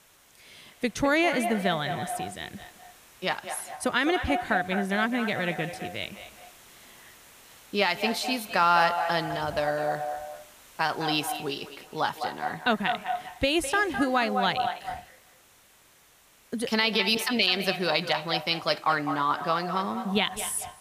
Victoria is the villain this season. Yes. So I'm going to pick her because they're not going to get rid of good TV. Yeah, I think she's got another at least week left in her. Okay. Based on who I like d- Can I give you some names of who I definitely think like are not going home? Yes.